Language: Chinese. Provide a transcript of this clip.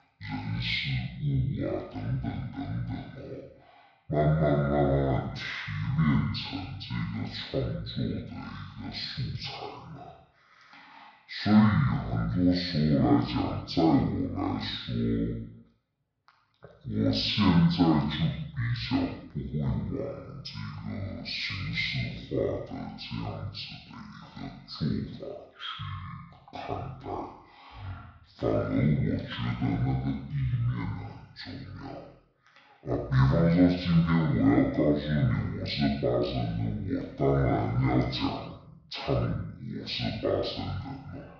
人事物啊等等等等哦，慢慢慢慢提炼成这个创作的一个素材嘛。所以很多时候来讲，在我来说，我现在就比较不会往这个形式化的这样子的一个做法去看待，嗯，反而我觉得那个意念很重要。啊，比方说今天我要告诉你我是八生人，我当然要讲唱我是八生人了